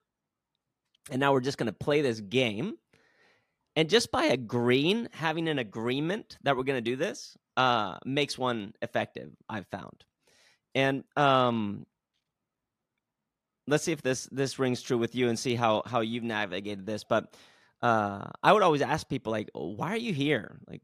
and now we're just going to play this game and just by agreeing having an agreement that we're going to do this uh, makes one effective i've found and um, let's see if this this rings true with you and see how, how you've navigated this but uh, i would always ask people like oh, why are you here like